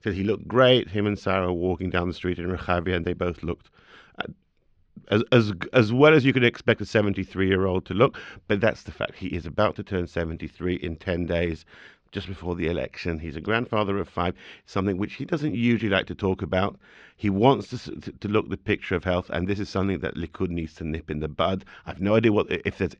said he looked great. Him and Sarah walking down the street in Rechavia, and they both looked. As, as as well as you could expect a seventy-three-year-old to look, but that's the fact. He is about to turn seventy-three in ten days, just before the election. He's a grandfather of five, something which he doesn't usually like to talk about. He wants to, to, to look the picture of health, and this is something that Likud needs to nip in the bud. I have no idea what if there's